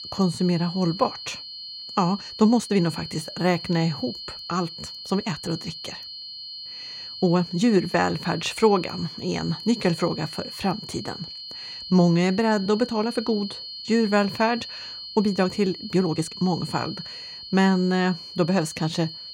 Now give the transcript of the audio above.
konsumera hållbart? Ja, då måste vi nog faktiskt räkna ihop allt som vi äter och dricker. Och djurvälfärdsfrågan är en nyckelfråga för framtiden. Många är beredda att betala för god djurvälfärd och bidrag till biologisk mångfald. Men då behövs kanske